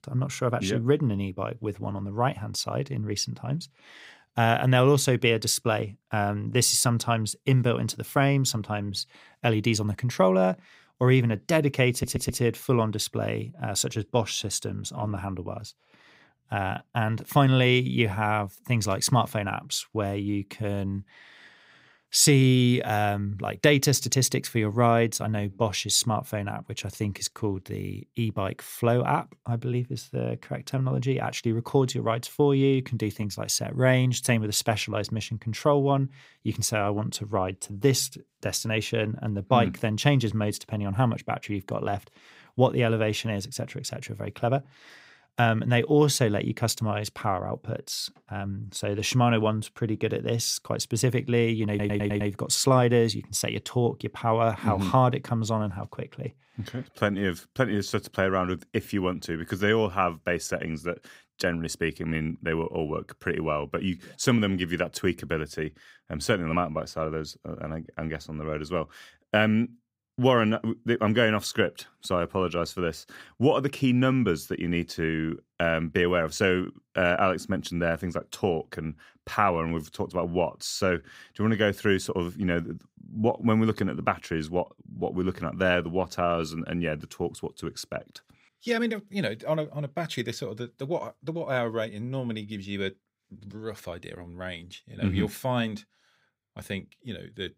i'm not sure I've actually yeah. ridden an e-bike with one on the right hand side in recent times uh, and there will also be a display um This is sometimes inbuilt into the frame, sometimes LEDs on the controller or even a dedicated full on display uh, such as Bosch systems on the handlebars. Uh, and finally, you have things like smartphone apps where you can see um, like data statistics for your rides. I know Bosch's smartphone app, which I think is called the e-bike flow app, I believe is the correct terminology actually records your rides for you. you can do things like set range, same with a specialized mission control one. You can say I want to ride to this destination and the bike mm. then changes modes depending on how much battery you've got left, what the elevation is, et cetera, et cetera, very clever. Um, and they also let you customize power outputs um so the Shimano one's pretty good at this quite specifically you know you've got sliders you can set your torque your power how mm-hmm. hard it comes on and how quickly okay There's plenty of plenty of stuff to play around with if you want to because they all have base settings that generally speaking I mean they will all work pretty well but you some of them give you that tweak ability and um, certainly on the mountain bike side of those and I, I guess on the road as well um, Warren, I'm going off script, so I apologize for this. What are the key numbers that you need to um, be aware of? So uh, Alex mentioned there things like torque and power, and we've talked about watts. So do you want to go through sort of you know what when we're looking at the batteries, what what we're looking at there, the watt hours, and, and yeah, the talks, what to expect? Yeah, I mean you know on a on a battery, the sort of the what the what hour rating normally gives you a rough idea on range. You know mm-hmm. you'll find. I think, you know,